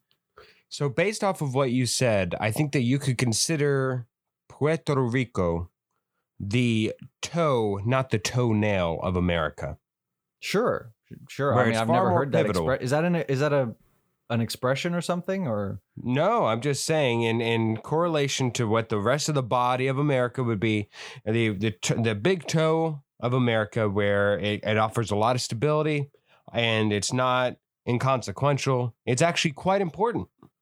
So based off of what you said, I think that you could consider Puerto Rico the toe, not the toenail of America. Sure, sure. Where I mean, I've never heard that exp- Is that an is that a an expression or something, or no? I'm just saying, in in correlation to what the rest of the body of America would be, the the, t- the big toe of America, where it, it offers a lot of stability, and it's not inconsequential. It's actually quite important.